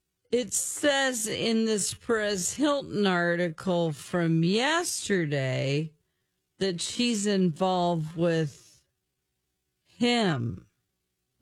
it says in this Perez Hilton article from yesterday. That she's involved with him,,